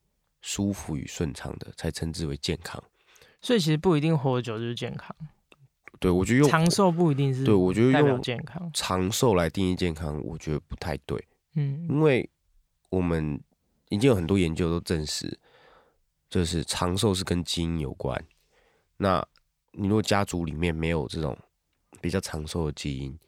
舒服与顺畅的，才称之为健康。所以其实不一定活久就是健康。对，我觉得用长寿不一定是对，我觉得用健康长寿来定义健康，我觉得不太对。嗯，因为我们已经有很多研究都证实，就是长寿是跟基因有关。那你如果家族里面没有这种比较长寿的基因